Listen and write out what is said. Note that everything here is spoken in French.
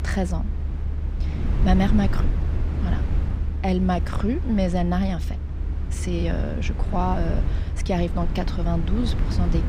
13 ans. Ma mère m'a cru, voilà. Elle m'a cru, mais elle n'a rien fait. C'est, euh, je crois, euh, ce qui arrive dans 92% des